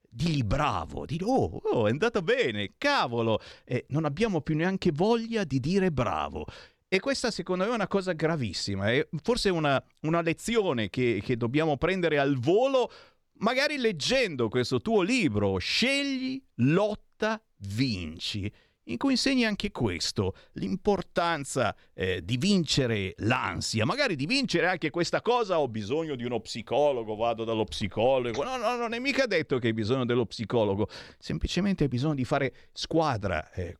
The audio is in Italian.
Dili bravo, di oh, oh, è andata bene! Cavolo! E non abbiamo più neanche voglia di dire bravo. E questa secondo me è una cosa gravissima? È forse una, una lezione che, che dobbiamo prendere al volo, magari leggendo questo tuo libro. Scegli, lotta, vinci. In cui insegna anche questo, l'importanza eh, di vincere l'ansia, magari di vincere anche questa cosa. Ho bisogno di uno psicologo, vado dallo psicologo. No, no, no non è mica detto che hai bisogno dello psicologo. Semplicemente hai bisogno di fare squadra eh,